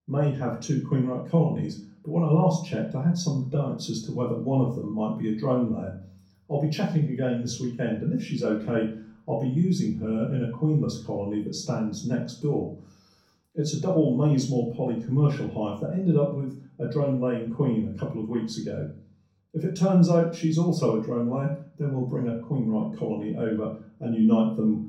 may have two queen right colonies. But when I last checked, I had some doubts as to whether one of them might be a drone layer. I'll be checking again this weekend, and if she's okay, I'll be using her in a queenless colony that stands next door. It's a double Maysmore Poly commercial hive that ended up with a drone laying queen a couple of weeks ago. If it turns out she's also a drone layer, then we'll bring a queen right colony over and unite them